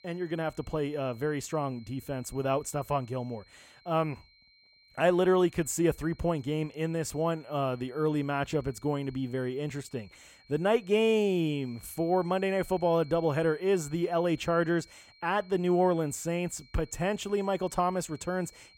and you're going to have to play a uh, very strong defense without Stefan Gilmore. Um, I literally could see a three point game in this one. Uh, the early matchup, it's going to be very interesting. The night game for Monday Night Football at doubleheader is the LA Chargers at the New Orleans Saints. Potentially, Michael Thomas returns